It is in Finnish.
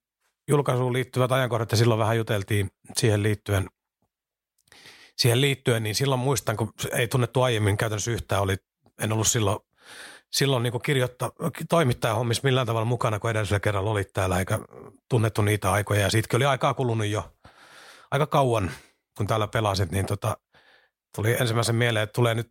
julkaisuun liittyvät ajankohdat, ja silloin vähän juteltiin siihen liittyen, siihen liittyen, niin silloin muistan, kun ei tunnettu aiemmin käytännössä yhtään, oli, en ollut silloin. Silloin niin toimittajan hommis millään tavalla mukana, kun edellisellä kerralla olit täällä, eikä tunnettu niitä aikoja. Siitä oli aikaa kulunut jo aika kauan, kun täällä pelasit. Niin tota, Tuli ensimmäisen mieleen, että tulee nyt